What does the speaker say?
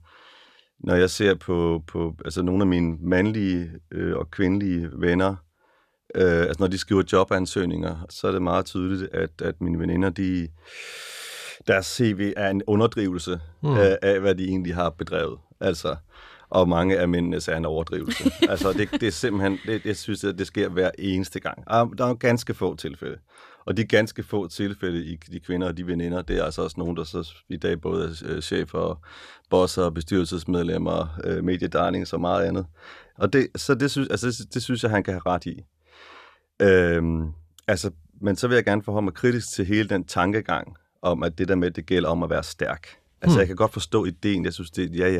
når jeg ser på, på altså nogle af mine mandlige og kvindelige venner, altså når de skriver jobansøgninger, så er det meget tydeligt, at, at mine veninder, de, der CV er en underdrivelse mm. af, hvad de egentlig har bedrevet. Altså... Og mange af mændenes er en overdrivelse. Altså, det, det er simpelthen... Det, jeg synes, at det sker hver eneste gang. Og der er jo ganske få tilfælde. Og de ganske få tilfælde i de kvinder og de veninder, det er altså også nogen, der så i dag både er chefer og bosser bestyrelsesmedlemmer, og bestyrelsesmedlemmer og mediedarling og så meget andet. Og det, så det, synes, altså, det, det synes jeg, han kan have ret i. Øhm, altså, men så vil jeg gerne få ham kritisk til hele den tankegang om, at det der med, det gælder om at være stærk. Altså, hmm. jeg kan godt forstå ideen. Jeg synes, det er... Ja,